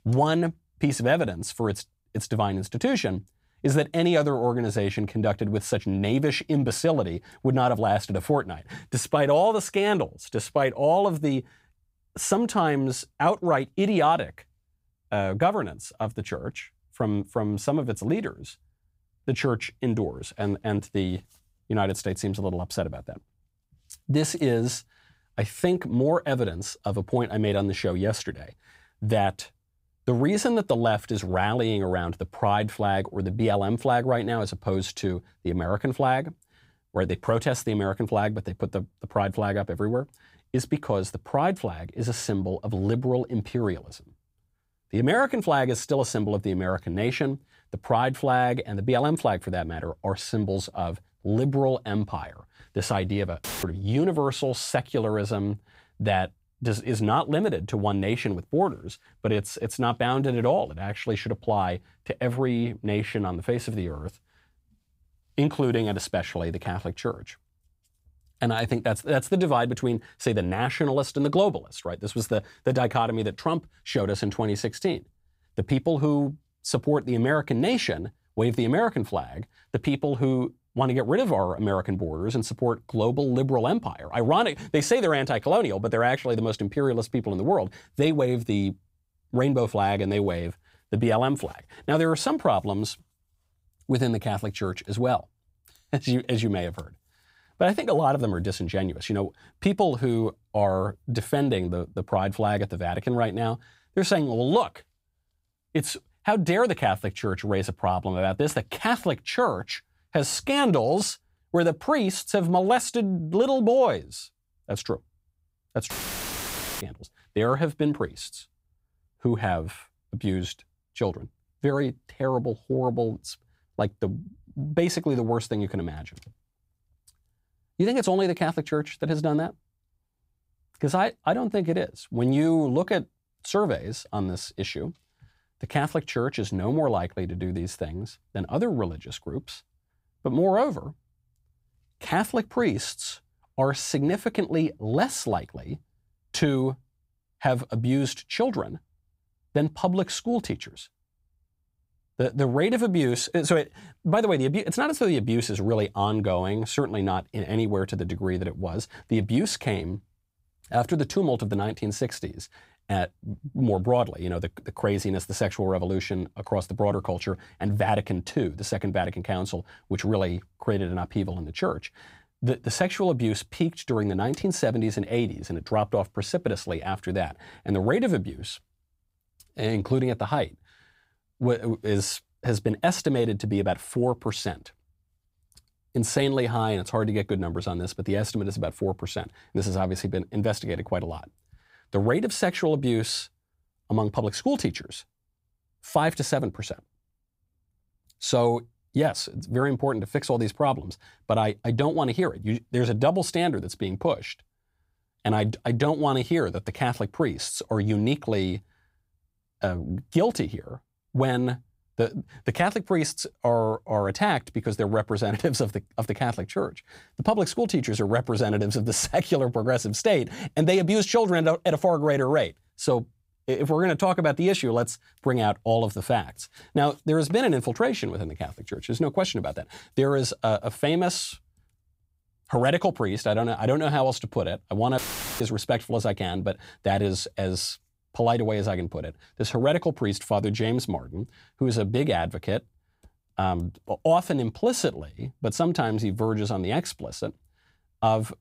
one piece of evidence for its, its divine institution is that any other organization conducted with such knavish imbecility would not have lasted a fortnight. Despite all the scandals, despite all of the sometimes outright idiotic uh, governance of the church from, from some of its leaders, the church indoors and, and the United States seems a little upset about that. This is, I think, more evidence of a point I made on the show yesterday that the reason that the left is rallying around the pride flag or the BLM flag right now as opposed to the American flag, where they protest the American flag but they put the, the pride flag up everywhere, is because the pride flag is a symbol of liberal imperialism. The American flag is still a symbol of the American nation. The Pride flag and the BLM flag, for that matter, are symbols of liberal empire. This idea of a, sort of universal secularism that does, is not limited to one nation with borders, but it's, it's not bounded at all. It actually should apply to every nation on the face of the earth, including and especially the Catholic Church. And I think that's, that's the divide between, say, the nationalist and the globalist, right? This was the, the dichotomy that Trump showed us in 2016. The people who support the American nation wave the American flag. The people who want to get rid of our American borders and support global liberal empire. Ironic, they say they're anti-colonial, but they're actually the most imperialist people in the world. They wave the rainbow flag and they wave the BLM flag. Now, there are some problems within the Catholic Church as well, as you, as you may have heard but i think a lot of them are disingenuous. you know, people who are defending the, the pride flag at the vatican right now, they're saying, well, look, it's how dare the catholic church raise a problem about this. the catholic church has scandals where the priests have molested little boys. that's true. that's scandals. there have been priests who have abused children. very terrible, horrible. it's like the, basically the worst thing you can imagine you think it's only the Catholic church that has done that? Because I, I don't think it is. When you look at surveys on this issue, the Catholic church is no more likely to do these things than other religious groups. But moreover, Catholic priests are significantly less likely to have abused children than public school teachers. The, the rate of abuse, so it, by the way, the abuse, it's not as though the abuse is really ongoing, certainly not in anywhere to the degree that it was. The abuse came after the tumult of the 1960s at more broadly, you know, the, the craziness, the sexual revolution across the broader culture and Vatican II, the second Vatican council, which really created an upheaval in the church. The, the sexual abuse peaked during the 1970s and 80s, and it dropped off precipitously after that. And the rate of abuse, including at the height, is, has been estimated to be about 4%. Insanely high, and it's hard to get good numbers on this, but the estimate is about 4%. And this has obviously been investigated quite a lot. The rate of sexual abuse among public school teachers, 5 to 7%. So, yes, it's very important to fix all these problems, but I, I don't want to hear it. You, there's a double standard that's being pushed, and I, I don't want to hear that the Catholic priests are uniquely uh, guilty here. When the the Catholic priests are are attacked because they're representatives of the of the Catholic Church, the public school teachers are representatives of the secular progressive state, and they abuse children at a far greater rate. So, if we're going to talk about the issue, let's bring out all of the facts. Now, there has been an infiltration within the Catholic Church. There's no question about that. There is a, a famous heretical priest. I don't, know, I don't know. how else to put it. as respectful as I can, but that is as. Polite a way as I can put it. This heretical priest, Father James Martin, who is a big advocate, um, often implicitly, but sometimes he verges on the explicit, of